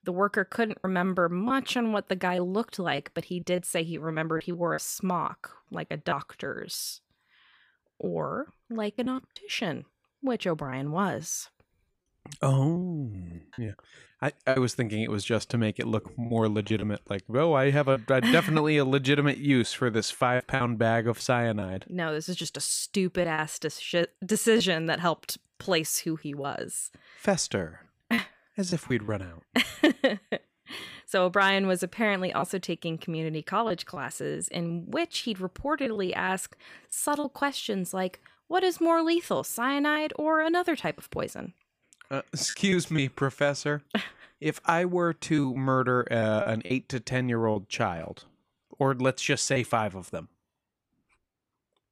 The worker couldn't remember much on what the guy looked like, but he did say he remembered he wore a smock like a doctor's or like an optician, which O'Brien was oh yeah I, I was thinking it was just to make it look more legitimate like oh i have a, a definitely a legitimate use for this five pound bag of cyanide no this is just a stupid ass de- shi- decision that helped place who he was. fester as if we'd run out so o'brien was apparently also taking community college classes in which he'd reportedly ask subtle questions like what is more lethal cyanide or another type of poison. Uh, excuse me, Professor. If I were to murder uh, an eight to ten year old child, or let's just say five of them,